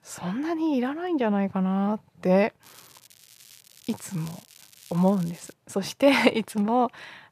そんなにいらないんじゃないかなっていつも思うんですそしていつも